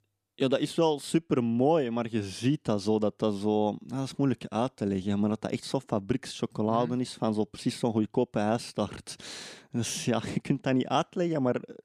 Ja, Dat is wel super mooi, maar je ziet dat zo. Dat, dat, zo nou, dat is moeilijk uit te leggen, maar dat dat echt zo'n fabriekschocolade hmm. is van zo, precies zo'n goedkope ijstart. Dus ja, je kunt dat niet uitleggen, maar